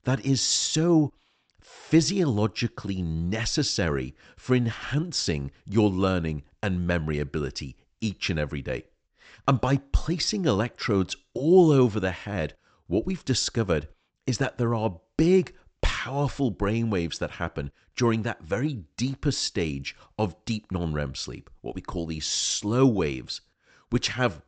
that is so physiologically necessary for enhancing your learning and memory ability each and every day? And by placing electrodes all over the head, what we've discovered is that there are big Powerful brain waves that happen during that very deeper stage of deep non REM sleep, what we call these slow waves, which have